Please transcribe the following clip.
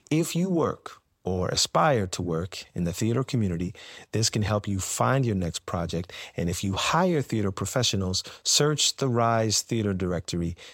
If you work or aspire to work in the theater community, this can help you find your next project. And if you hire theater professionals, search the Rise Theater directory